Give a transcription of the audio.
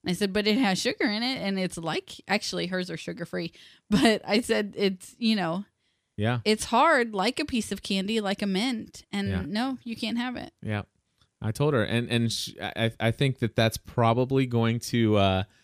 I said, but it has sugar in it, and it's like actually hers are sugar free. But I said it's you know, yeah, it's hard like a piece of candy, like a mint, and yeah. no, you can't have it. Yeah, I told her, and and she, I I think that that's probably going to uh,